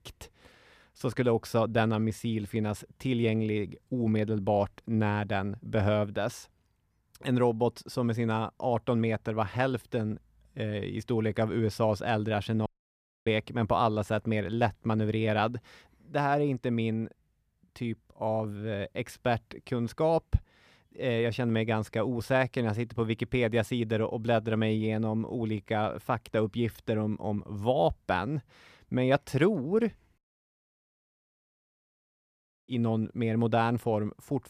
Så skulle också denna missil finnas tillgänglig omedelbart när den behövdes. En robot som med sina 18 meter var hälften eh, i storlek av USAs äldre arsenal storlek, men på alla sätt mer lättmanövrerad. Det här är inte min typ av expertkunskap. Eh, jag känner mig ganska osäker när jag sitter på Wikipedia-sidor och, och bläddrar mig igenom olika faktauppgifter om, om vapen. Men jag tror i någon mer modern form